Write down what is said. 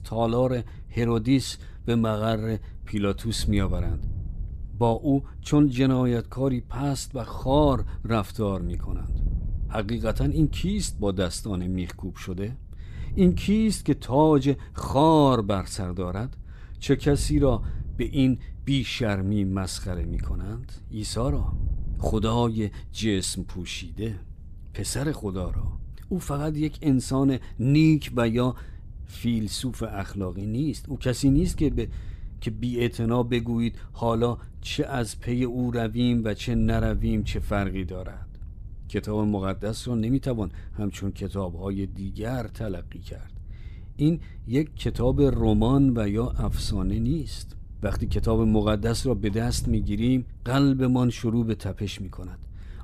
تالار هرودیس به مقر پیلاتوس می‌آورند، با او چون جنایتکاری پست و خار رفتار می‌کنند کنند حقیقتا این کیست با دستان میخکوب شده؟ این کیست که تاج خار بر سر دارد؟ چه کسی را به این بی شرمی مسخره میکنند عیسی را خدای جسم پوشیده پسر خدا را او فقط یک انسان نیک و یا فیلسوف اخلاقی نیست او کسی نیست که به که بگویید حالا چه از پی او رویم و چه نرویم چه فرقی دارد کتاب مقدس رو نمیتوان همچون کتاب های دیگر تلقی کرد این یک کتاب رمان و یا افسانه نیست وقتی کتاب مقدس را به دست میگیریم قلبمان شروع به تپش می کند.